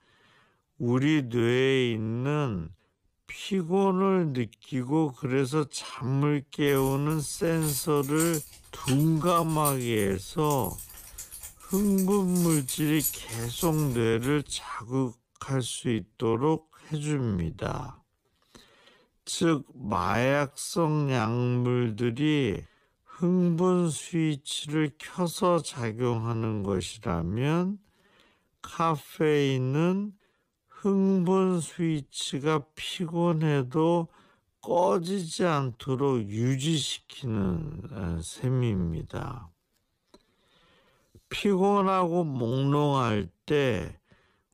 우리 뇌에 있는 피곤을 느끼고 그래서 잠을 깨우는 센서를 둔감하게 해서 흥분 물질이 계속 뇌를 자극할 수 있도록 해줍니다. 즉, 마약성 약물들이 흥분 스위치를 켜서 작용하는 것이라면 카페인은 흥분 스위치가 피곤해도 꺼지지 않도록 유지시키는 셈입니다. 피곤하고 몽롱할때